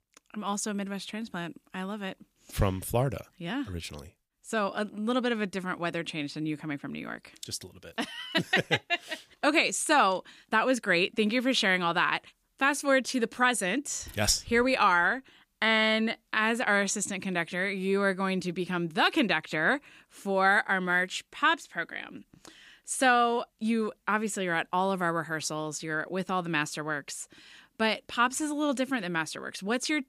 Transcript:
I'm also a Midwest transplant. I love it. From Florida. Yeah. Originally. So a little bit of a different weather change than you coming from New York. Just a little bit. okay. So that was great. Thank you for sharing all that fast forward to the present yes here we are and as our assistant conductor you are going to become the conductor for our march pops program so you obviously you're at all of our rehearsals you're with all the masterworks but pops is a little different than masterworks what's your